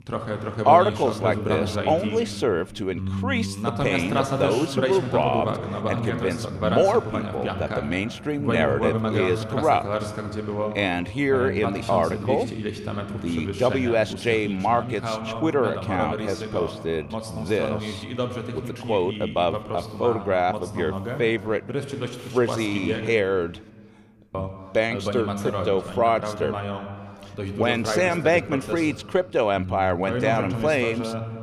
Articles like this only serve to increase the pain of those who were robbed and convince more people that the mainstream narrative is corrupt. And here in the article, the WSJ Markets Twitter account has posted this with the quote above a photograph of your favorite frizzy haired bankster crypto fraudster. When Sam Bankman Fried's crypto empire went down in flames,